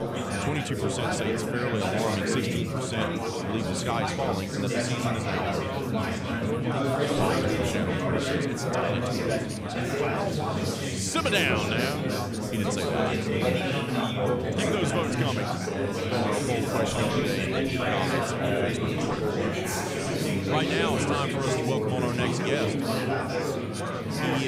22% say it's fairly alarming. 16% believe the sky is falling and that the season is now over. Robert Duplashan on Twitter says, It's entirely too early to be concerned. Simmer down now. He didn't say that. I said that. Keep those votes coming, though, on our poll question of the day and leave your comments on Facebook and Twitter. Right now, it's time for us to welcome on our next guest. He